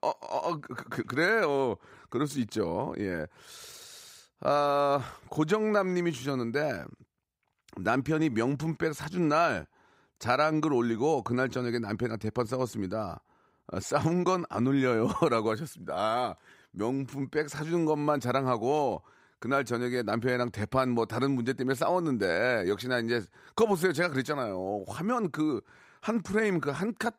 어, 그래요. 어, 그럴 수 있죠. 예. 아 어, 고정남 님이 주셨는데, 남편이 명품백 사준 날 자랑글 올리고 그날 저녁에 남편이랑 대판 싸웠습니다. 아, 싸운 건안 올려요. 라고 하셨습니다. 아, 명품백 사준 것만 자랑하고 그날 저녁에 남편이랑 대판 뭐 다른 문제 때문에 싸웠는데 역시나 이제 거 보세요. 제가 그랬잖아요. 화면 그한 프레임 그한